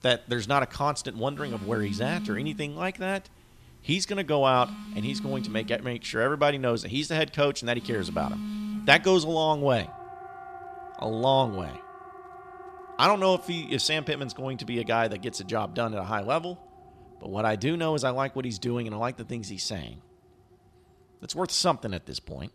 that there's not a constant wondering of where he's at or anything like that. He's going to go out, and he's going to make, make sure everybody knows that he's the head coach and that he cares about him. That goes a long way, a long way. I don't know if he if Sam Pittman's going to be a guy that gets a job done at a high level, but what I do know is I like what he's doing and I like the things he's saying. It's worth something at this point.